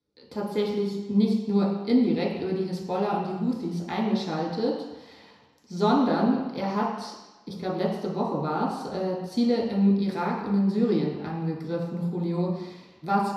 Tatsächlich nicht nur indirekt über die Hisbollah und die Houthis eingeschaltet, sondern er hat, ich glaube, letzte Woche war es, äh, Ziele im Irak und in Syrien angegriffen. Julio, was